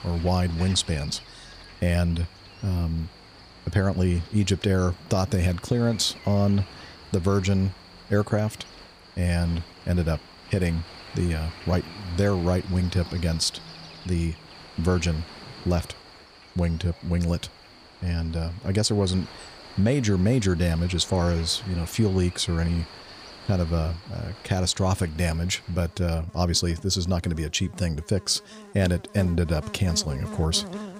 or wide wingspans and um, apparently egypt air thought they had clearance on the virgin aircraft and ended up hitting the uh, right their right wingtip against the virgin left wingtip winglet and uh, i guess there wasn't major major damage as far as you know fuel leaks or any kind of a uh, uh, catastrophic damage but uh, obviously this is not going to be a cheap thing to fix and it ended up canceling of course